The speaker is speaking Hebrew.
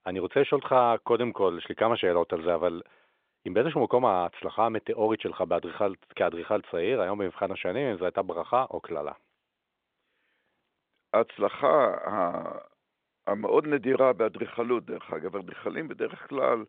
אני רוצה לשאול אותך, קודם כל, יש לי כמה שאלות על זה, אבל... אם באיזשהו מקום ההצלחה המטאורית שלך באדריכל, כאדריכל צעיר, היום במבחן השנים, אם זו הייתה ברכה או קללה? ההצלחה המאוד נדירה באדריכלות, דרך אגב, אדריכלים בדרך כלל